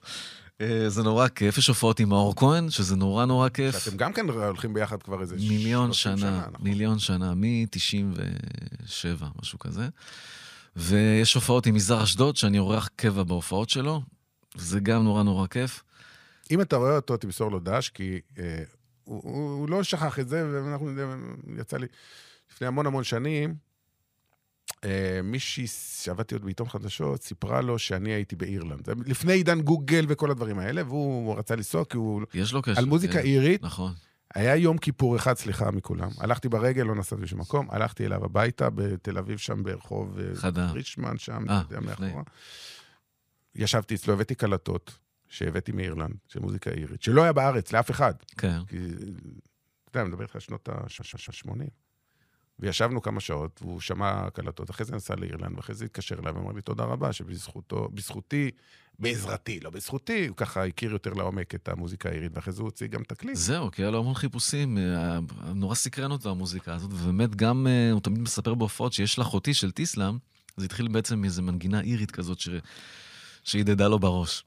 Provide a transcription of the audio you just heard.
זה נורא כיף, יש הופעות עם מאור כהן, שזה נורא נורא כיף. שאתם גם כן הולכים ביחד כבר איזה... מיליון שנה, מיליון שנה, מ-97, משהו כזה. ויש הופעות עם יזהר אשדוד, שאני אורח קבע בהופעות שלו. זה גם נורא נורא כיף. אם אתה רואה אותו, תמסור לו דש, כי הוא לא שכח את זה, ואנחנו, יצא לי לפני המון המון שנים, מישהי שעבדתי עוד בעיתון חדשות, סיפרה לו שאני הייתי באירלנד. לפני עידן גוגל וכל הדברים האלה, והוא רצה לנסוע, כי הוא... יש לו קשר. על מוזיקה אירית. נכון. היה יום כיפור אחד, סליחה, מכולם. הלכתי ברגל, לא נסעתי לשום מקום, הלכתי אליו הביתה, בתל אביב, שם ברחוב... חדה. רישמן, שם, אני יודע, מאחורה. ישבתי אצלו, הבאתי קלטות שהבאתי מאירלנד, של מוזיקה אירית, שלא היה בארץ, לאף אחד. כן. כי, אתה יודע, אני מדבר איתך על שנות ה-80. וישבנו כמה שעות, והוא שמע קלטות, אחרי זה נסע לאירלנד, ואחרי זה התקשר אליו, ואמר לי תודה רבה, שבזכותו, בזכותי, בעזרתי, לא בזכותי, הוא ככה הכיר יותר לעומק את המוזיקה האירית, ואחרי זה הוא הוציא גם תקליט. זהו, כי היה לו המון חיפושים. נורא סקרן אותה המוזיקה הזאת, ובאמת גם, הוא תמיד מספר בו פוד שיש לאחות שהיא דדה לו בראש.